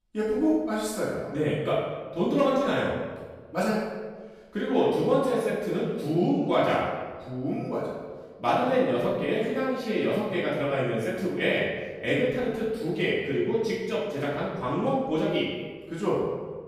예쁘고 맛있어요. 네. 그러니까 돈 들어간 티 나요. 맞아요. 그리고 두 번째 세트는 구움 과자, 구움 과자. 마들렌 6개에 휘낭시에 6개가 들어가 있는 세트에 에그타르트 2개 그리고 직접 제작한 광목 보자기. 그죠?